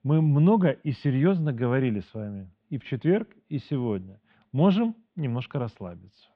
Мы много и серьезно говорили с вами, и в четверг, и сегодня. Можем немножко расслабиться.